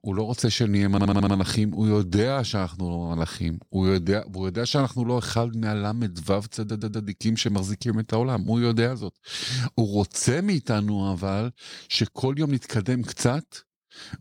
הוא לא רוצה שנהיה מלאכים, הוא יודע שאנחנו לא מלאכים, הוא יודע, הוא יודע שאנחנו לא אחד מהל"ו צדיקים שמחזיקים את העולם, הוא יודע זאת. הוא רוצה מאיתנו אבל שכל יום נתקדם קצת.